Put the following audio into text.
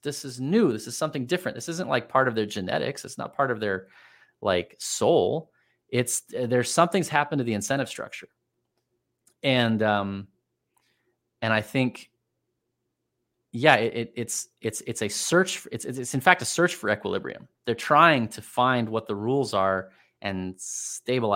this is new this is something different this isn't like part of their genetics it's not part of their like soul it's there's something's happened to the incentive structure and um and i think yeah, it, it, it's it's it's a search. For, it's it's in fact a search for equilibrium. They're trying to find what the rules are and